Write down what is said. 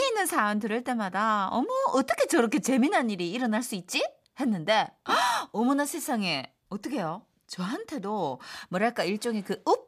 사연 들을 때마다 어머 어떻게 저렇게 재미난 일이 일어날 수 있지? 했는데 헉, 어머나 세상에 어떻게요? 저한테도 뭐랄까 일종의 그